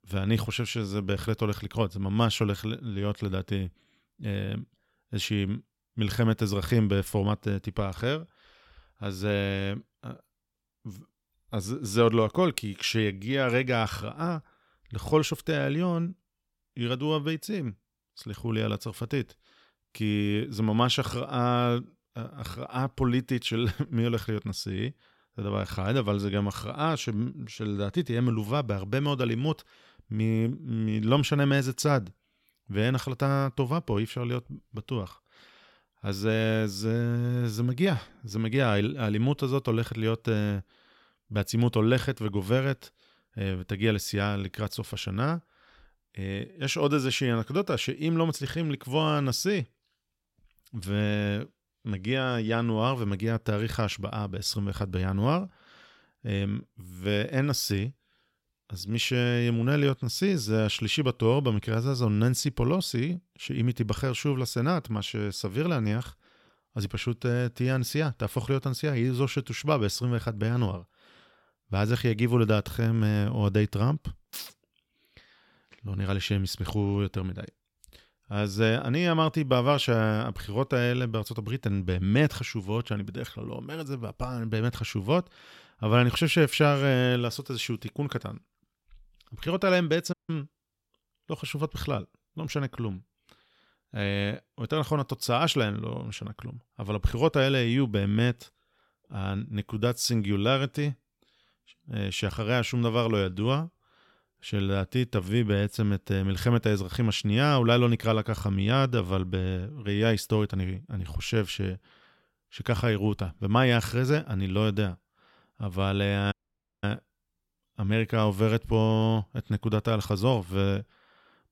ואני חושב שזה בהחלט הולך לקרות, זה ממש הולך להיות לדעתי איזושהי מלחמת אזרחים בפורמט טיפה אחר. אז... אז זה עוד לא הכל, כי כשיגיע רגע ההכרעה, לכל שופטי העליון ירעדו הביצים. סליחו לי על הצרפתית. כי זו ממש הכרעה, הכרעה פוליטית של מי הולך להיות נשיא, זה דבר אחד, אבל זו גם הכרעה ש, שלדעתי תהיה מלווה בהרבה מאוד אלימות, לא משנה מאיזה צד. ואין החלטה טובה פה, אי אפשר להיות בטוח. אז זה, זה, זה מגיע, זה מגיע. האל, האלימות הזאת הולכת להיות... בעצימות הולכת וגוברת, ותגיע לסיעה לקראת סוף השנה. יש עוד איזושהי אנקדוטה, שאם לא מצליחים לקבוע נשיא, ומגיע ינואר, ומגיע תאריך ההשבעה ב-21 בינואר, ואין נשיא, אז מי שימונה להיות נשיא זה השלישי בתור, במקרה הזה, זו ננסי פולוסי, שאם היא תיבחר שוב לסנאט, מה שסביר להניח, אז היא פשוט תהיה הנשיאה, תהפוך להיות הנשיאה, היא זו שתושבע ב-21 בינואר. ואז איך יגיבו לדעתכם אוהדי טראמפ? לא נראה לי שהם יסמכו יותר מדי. אז אני אמרתי בעבר שהבחירות האלה בארצות הברית הן באמת חשובות, שאני בדרך כלל לא אומר את זה, והפעם הן באמת חשובות, אבל אני חושב שאפשר לעשות איזשהו תיקון קטן. הבחירות האלה הן בעצם לא חשובות בכלל, לא משנה כלום. או יותר נכון, התוצאה שלהן לא משנה כלום, אבל הבחירות האלה יהיו באמת הנקודת סינגולריטי. שאחריה שום דבר לא ידוע, שלעתיד תביא בעצם את מלחמת האזרחים השנייה, אולי לא נקרא לה ככה מיד, אבל בראייה היסטורית אני, אני חושב ש, שככה יראו אותה. ומה יהיה אחרי זה? אני לא יודע. אבל אמריקה עוברת פה את נקודת האל חזור,